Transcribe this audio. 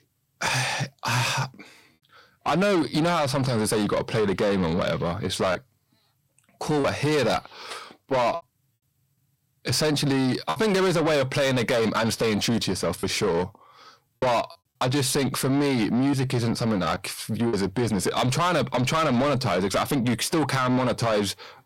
I know, you know how sometimes they say you've got to play the game and whatever. It's like, cool, I hear that. But, essentially i think there is a way of playing the game and staying true to yourself for sure but i just think for me music isn't something that i view as a business i'm trying to i'm trying to monetize because i think you still can monetize